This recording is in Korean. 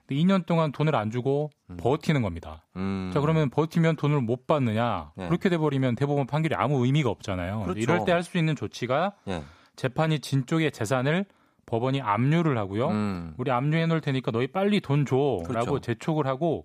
근데 2년 동안 돈을 안 주고 버티는 겁니다. 음. 자 그러면 버티면 돈을 못 받느냐 예. 그렇게 돼 버리면 대법원 판결이 아무 의미가 없잖아요. 그렇죠. 이럴 때할수 있는 조치가 예. 재판이 진 쪽의 재산을 법원이 압류를 하고요. 음. 우리 압류해 놓을 테니까 너희 빨리 돈 줘.라고 그렇죠. 재촉을 하고